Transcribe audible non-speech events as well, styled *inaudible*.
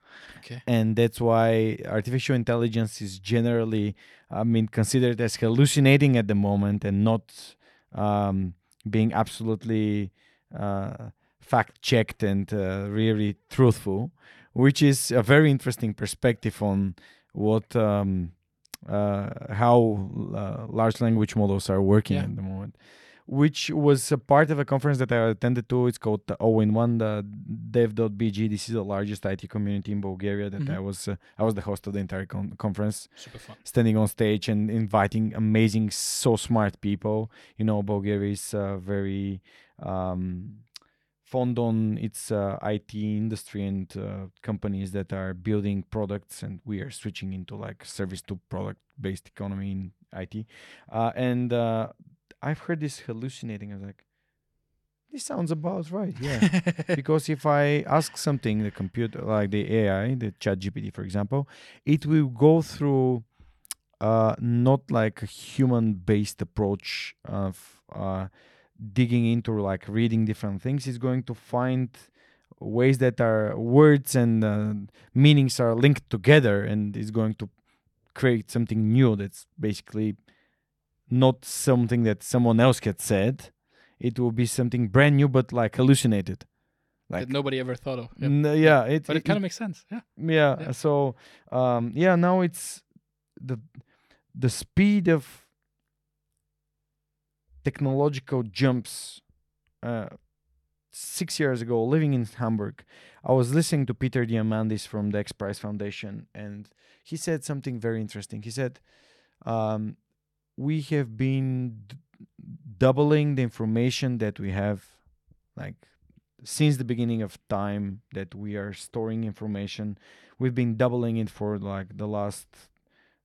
Okay. And that's why artificial intelligence is generally, I mean, considered as hallucinating at the moment and not um, being absolutely uh, fact-checked and uh, really truthful, which is a very interesting perspective on what um, uh, how uh, large language models are working yeah. at the moment. Which was a part of a conference that I attended to. It's called the O in One, the Dev.bg. This is the largest IT community in Bulgaria. That mm-hmm. I was, uh, I was the host of the entire con- conference. Super fun. Standing on stage and inviting amazing, so smart people. You know, Bulgaria is uh, very um, fond on its uh, IT industry and uh, companies that are building products. And we are switching into like service to product based economy in IT, uh, and. Uh, I've heard this hallucinating. I was like, this sounds about right. Yeah. *laughs* because if I ask something, the computer, like the AI, the chat GPT, for example, it will go through uh, not like a human based approach of uh, digging into like reading different things. It's going to find ways that our words and uh, meanings are linked together and it's going to create something new that's basically not something that someone else had said it will be something brand new but like hallucinated like that nobody ever thought of yep. no, yeah, yeah. It, but it, it, it kind of it, makes sense yeah. yeah yeah so um yeah now it's the the speed of technological jumps uh six years ago living in hamburg i was listening to peter diamandis from the x price foundation and he said something very interesting he said um, we have been d- doubling the information that we have, like since the beginning of time that we are storing information. We've been doubling it for like the last,